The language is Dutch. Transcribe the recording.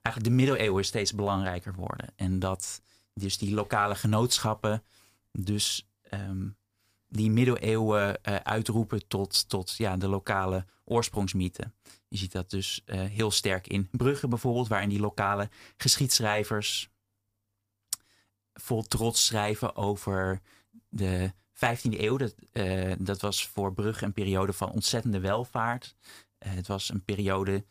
eigenlijk de middeleeuwen steeds belangrijker worden. En dat dus die lokale genootschappen dus. die middeleeuwen uh, uitroepen tot, tot ja, de lokale oorsprongsmythe. Je ziet dat dus uh, heel sterk in Brugge bijvoorbeeld, waarin die lokale geschiedschrijvers. vol trots schrijven over de 15e eeuw. Dat, uh, dat was voor Brugge een periode van ontzettende welvaart. Uh, het was een periode